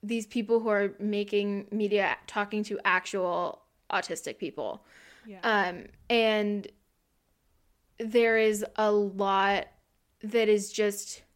these people who are making media talking to actual autistic people. Yeah. Um, and there is a lot that is just,